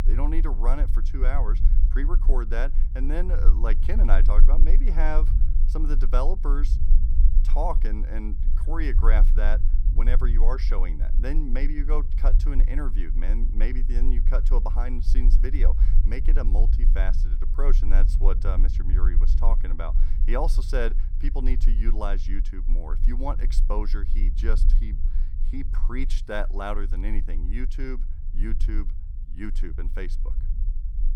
They don't need to run it for two hours. Pre record that. And then, uh, like Ken and I talked about, maybe have some of the developers talk and, and choreograph that whenever you are showing that. Then maybe you go cut to an interview, man. Maybe then you cut to a behind the scenes video. Make it a multifaceted approach. And that's what uh, Mr. Muri was talking about. He also said people need to utilize YouTube more. If you want exposure, he just, he, he preached that louder than anything. YouTube, YouTube, YouTube, and Facebook.